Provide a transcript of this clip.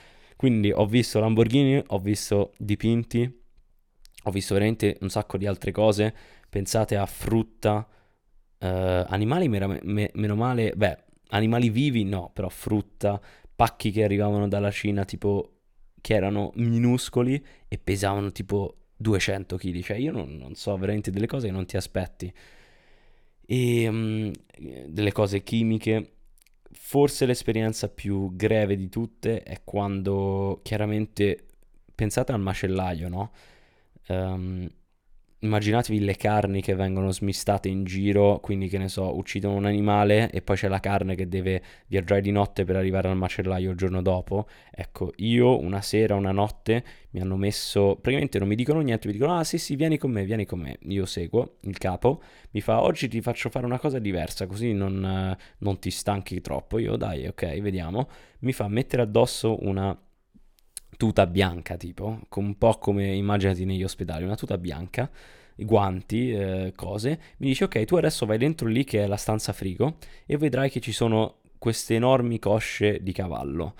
Quindi ho visto Lamborghini, ho visto dipinti, ho visto veramente un sacco di altre cose, pensate a frutta, eh, animali mer- me- meno male, beh animali vivi no, però frutta, pacchi che arrivavano dalla Cina tipo che erano minuscoli e pesavano tipo 200 kg, cioè io non, non so veramente delle cose che non ti aspetti e um, delle cose chimiche forse l'esperienza più greve di tutte è quando chiaramente pensate al macellaio no um, Immaginatevi le carni che vengono smistate in giro, quindi che ne so, uccidono un animale e poi c'è la carne che deve viaggiare di notte per arrivare al macellaio il giorno dopo. Ecco, io una sera, una notte mi hanno messo... Praticamente non mi dicono niente, mi dicono ah sì sì vieni con me vieni con me. Io seguo il capo, mi fa oggi ti faccio fare una cosa diversa così non, non ti stanchi troppo. Io dai ok, vediamo, mi fa mettere addosso una tuta bianca tipo, un po' come immaginati negli ospedali, una tuta bianca, guanti, eh, cose, mi dice ok tu adesso vai dentro lì che è la stanza frigo e vedrai che ci sono queste enormi cosce di cavallo